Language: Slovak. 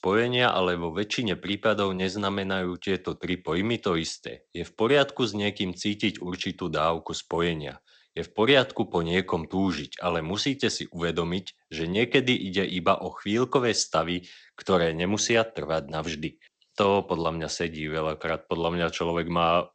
ale vo väčšine prípadov neznamenajú tieto tri pojmy to isté. Je v poriadku s niekým cítiť určitú dávku spojenia. Je v poriadku po niekom túžiť, ale musíte si uvedomiť, že niekedy ide iba o chvíľkové stavy, ktoré nemusia trvať navždy. To podľa mňa sedí veľakrát, podľa mňa človek má